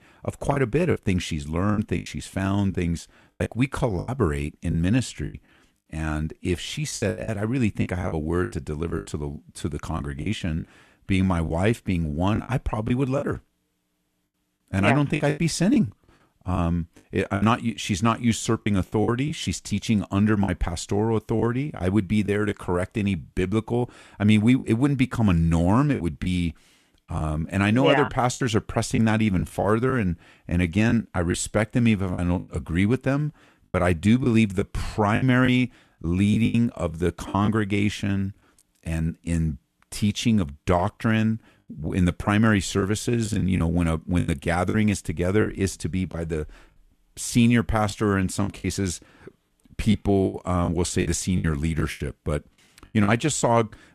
of quite a bit of things she's learned, things she's found, things like we collaborate in ministry. And if she said, Ed, I really think I have a word to deliver to the to the congregation, being my wife, being one, I probably would let her. And I don't think I'd be sinning um i'm not she's not usurping authority she's teaching under my pastoral authority i would be there to correct any biblical i mean we it wouldn't become a norm it would be um and i know yeah. other pastors are pressing that even farther and and again i respect them even if i don't agree with them but i do believe the primary leading of the congregation and in teaching of doctrine in the primary services and you know when a when the gathering is together is to be by the senior pastor or in some cases people um, will say the senior leadership but you know i just saw